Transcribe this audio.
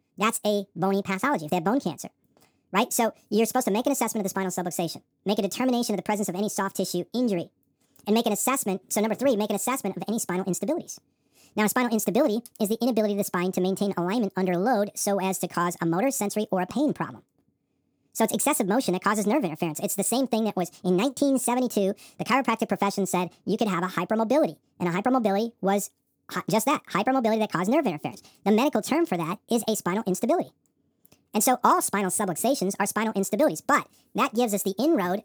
That's a bony pathology if they have bone cancer, right? So you're supposed to make an assessment of the spinal subluxation, make a determination of the presence of any soft tissue injury, and make an assessment. So number three, make an assessment of any spinal instabilities. Now, a spinal instability is the inability of the spine to maintain alignment under load so as to cause a motor, sensory, or a pain problem. So it's excessive motion that causes nerve interference. It's the same thing that was in 1972, the chiropractic profession said you could have a hypermobility, and a hypermobility was just that hypermobility that caused nerve interference. The medical term for that is a spinal instability. And so all spinal subluxations are spinal instabilities. But that gives us the inroad